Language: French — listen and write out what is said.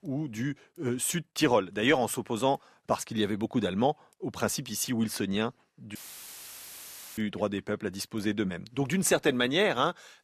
ou du euh, sud Tyrol. D'ailleurs, en s'opposant, parce qu'il y avait beaucoup d'Allemands, au principe ici wilsonien du droit des peuples à disposer d'eux-mêmes. Donc, d'une certaine manière, hein,